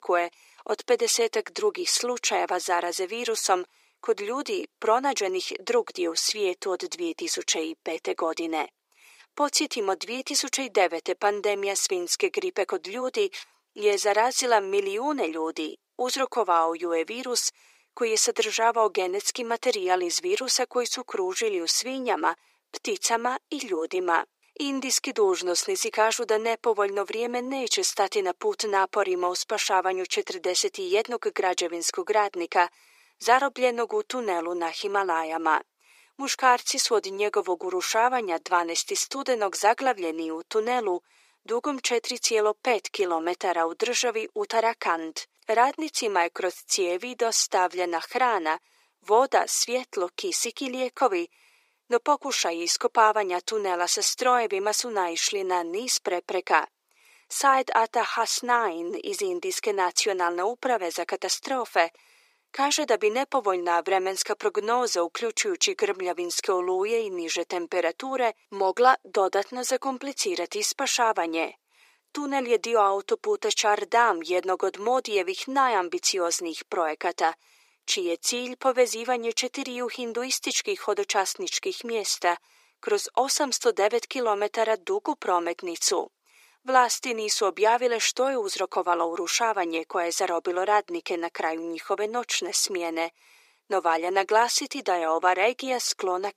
od 50 drugih slučajeva zaraze virusom kod ljudi pronađenih drugdje u svijetu od 2005. godine. Podsjetimo, 2009. pandemija svinske gripe kod ljudi je zarazila milijune ljudi, uzrokovao ju je virus koji je sadržavao genetski materijal iz virusa koji su kružili u svinjama, pticama i ljudima. Indijski dužnosnici kažu da nepovoljno vrijeme neće stati na put naporima u spašavanju 41. građevinskog radnika, zarobljenog u tunelu na Himalajama. Muškarci su od njegovog urušavanja 12. studenog zaglavljeni u tunelu, dugom 4,5 km u državi Utarakand. Radnicima je kroz cijevi dostavljena hrana, voda, svjetlo, kisik i lijekovi, no pokušaj iskopavanja tunela sa strojevima su naišli na niz prepreka. Said Ata Hasnain iz Indijske nacionalne uprave za katastrofe kaže da bi nepovoljna vremenska prognoza uključujući grmljavinske oluje i niže temperature mogla dodatno zakomplicirati spašavanje. Tunel je dio autoputa Čardam, jednog od modijevih najambicioznijih projekata čiji je cilj povezivanje četiriju hinduističkih hodočasničkih mjesta kroz 809 km dugu prometnicu. Vlasti nisu objavile što je uzrokovalo urušavanje koje je zarobilo radnike na kraju njihove noćne smjene, no valja naglasiti da je ova regija sklona